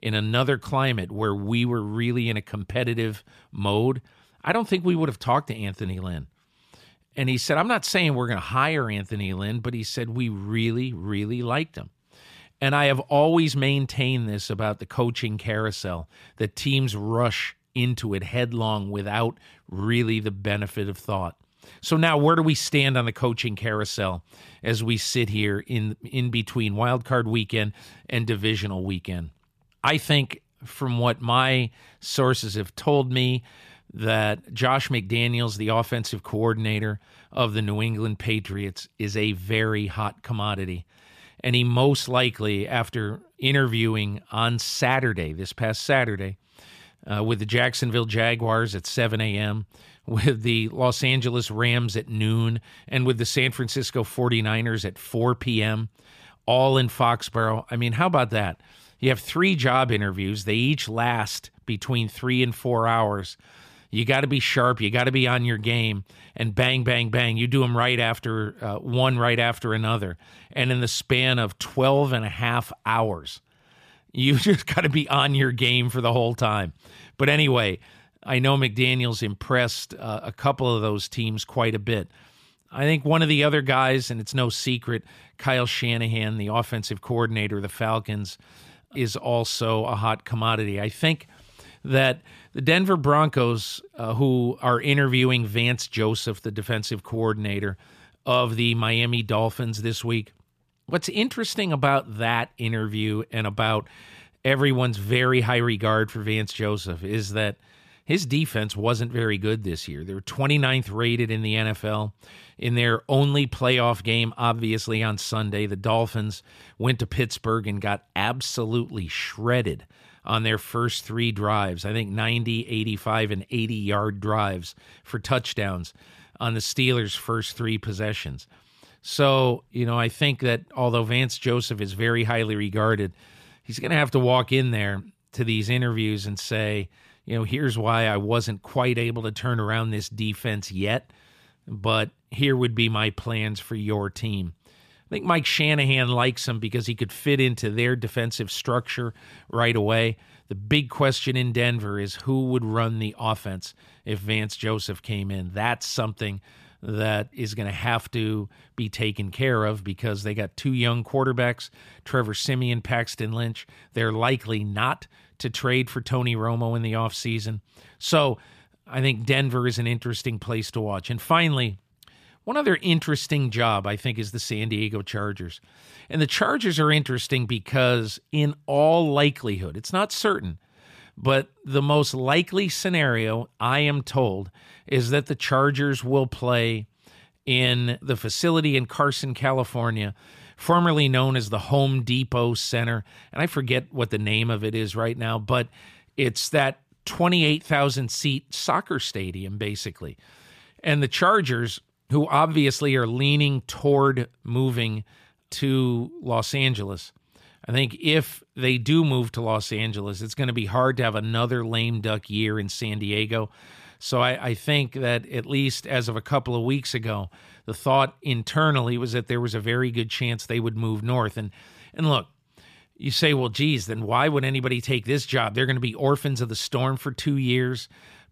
in another climate where we were really in a competitive mode, I don't think we would have talked to Anthony Lynn. And he said I'm not saying we're going to hire Anthony Lynn, but he said we really really liked him. And I have always maintained this about the coaching carousel that teams rush into it headlong without really the benefit of thought. So now where do we stand on the coaching carousel as we sit here in in between wild card weekend and divisional weekend? I think from what my sources have told me that Josh McDaniels, the offensive coordinator of the New England Patriots, is a very hot commodity. And he most likely, after interviewing on Saturday, this past Saturday, uh, with the Jacksonville Jaguars at 7 a.m., with the Los Angeles Rams at noon, and with the San Francisco 49ers at 4 p.m., all in Foxborough. I mean, how about that? You have three job interviews. They each last between three and four hours. You got to be sharp. You got to be on your game. And bang, bang, bang, you do them right after uh, one, right after another. And in the span of 12 twelve and a half hours you just got to be on your game for the whole time. But anyway, I know McDaniel's impressed uh, a couple of those teams quite a bit. I think one of the other guys and it's no secret, Kyle Shanahan, the offensive coordinator of the Falcons is also a hot commodity. I think that the Denver Broncos uh, who are interviewing Vance Joseph, the defensive coordinator of the Miami Dolphins this week, What's interesting about that interview and about everyone's very high regard for Vance Joseph is that his defense wasn't very good this year. They were 29th rated in the NFL in their only playoff game, obviously, on Sunday. The Dolphins went to Pittsburgh and got absolutely shredded on their first three drives. I think 90, 85, and 80 yard drives for touchdowns on the Steelers' first three possessions. So, you know, I think that although Vance Joseph is very highly regarded, he's going to have to walk in there to these interviews and say, you know, here's why I wasn't quite able to turn around this defense yet, but here would be my plans for your team. I think Mike Shanahan likes him because he could fit into their defensive structure right away. The big question in Denver is who would run the offense if Vance Joseph came in? That's something. That is going to have to be taken care of because they got two young quarterbacks, Trevor Simeon, Paxton Lynch. They're likely not to trade for Tony Romo in the offseason. So I think Denver is an interesting place to watch. And finally, one other interesting job I think is the San Diego Chargers. And the Chargers are interesting because, in all likelihood, it's not certain. But the most likely scenario, I am told, is that the Chargers will play in the facility in Carson, California, formerly known as the Home Depot Center. And I forget what the name of it is right now, but it's that 28,000 seat soccer stadium, basically. And the Chargers, who obviously are leaning toward moving to Los Angeles. I think if they do move to Los Angeles, it's going to be hard to have another lame duck year in San Diego. So I, I think that at least as of a couple of weeks ago, the thought internally was that there was a very good chance they would move north. And, and look, you say, well, geez, then why would anybody take this job? They're going to be orphans of the storm for two years,